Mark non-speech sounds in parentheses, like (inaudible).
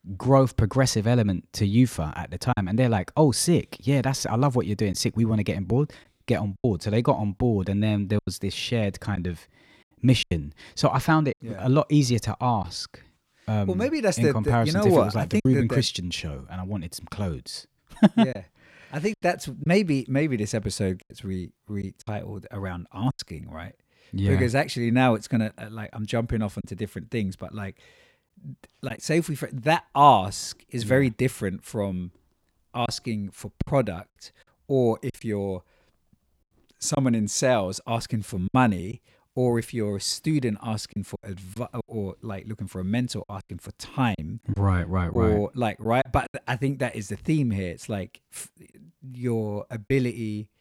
Growth progressive element to UFA at the time, and they're like, Oh, sick, yeah, that's I love what you're doing. Sick, we want to get on board, get on board. So they got on board, and then there was this shared kind of mission. So I found it yeah. a lot easier to ask. Um, well, maybe that's the in comparison. The, you know to what? If it was like I think the, Ruben the Christian show, and I wanted some clothes. (laughs) yeah, I think that's maybe maybe this episode gets re retitled around asking, right? Yeah. Because actually, now it's gonna like I'm jumping off onto different things, but like like say if we that ask is very different from asking for product or if you're someone in sales asking for money or if you're a student asking for advice or, or like looking for a mentor asking for time right right or, right like right but th- i think that is the theme here it's like f- your ability